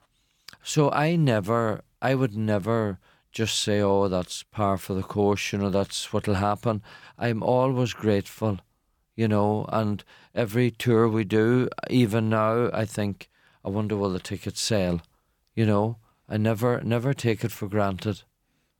so I never, I would never just say, oh, that's par for the course, you know, that's what will happen. I'm always grateful, you know, and every tour we do, even now, I think, I wonder will the tickets sell, you know? I never, never take it for granted.